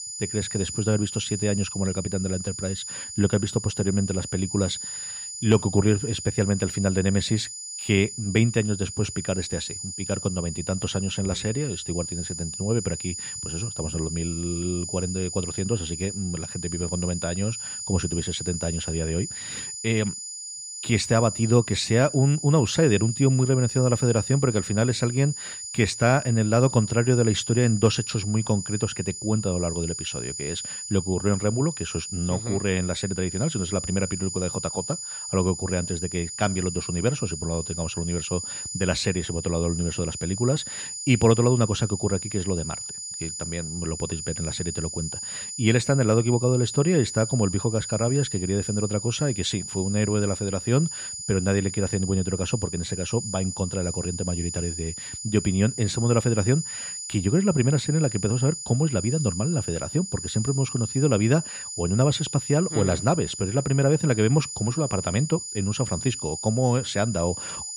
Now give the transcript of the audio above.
¿Te crees que después de haber visto siete años como el capitán de la Enterprise, lo que has visto posteriormente en las películas, lo que ocurrió especialmente al final de Nemesis que 20 años después Picard esté así un picar con noventa y tantos años en la serie este igual tiene 79 pero aquí pues eso estamos en los 1400 así que la gente vive con 90 años como si tuviese 70 años a día de hoy eh que esté abatido, que sea un, un outsider, un tío muy reverenciado de la Federación, pero que al final es alguien que está en el lado contrario de la historia en dos hechos muy concretos que te cuenta a lo largo del episodio: que es lo que ocurrió en Rémulo, que eso es, no uh-huh. ocurre en la serie tradicional, sino es la primera película de JJ, a lo que ocurre antes de que cambien los dos universos, y por un lado tengamos el universo de las series y por otro lado el universo de las películas, y por otro lado una cosa que ocurre aquí, que es lo de Marte, que también lo podéis ver en la serie, te lo cuenta. Y él está en el lado equivocado de la historia y está como el viejo Cascarrabias que quería defender otra cosa y que sí, fue un héroe de la Federación pero nadie le quiere hacer ningún otro caso porque en ese caso va en contra de la corriente mayoritaria de, de opinión en ese de la federación que yo creo que es la primera escena en la que empezamos a ver cómo es la vida normal en la federación porque siempre hemos conocido la vida o en una base espacial mm. o en las naves pero es la primera vez en la que vemos cómo es un apartamento en un san francisco o cómo se anda o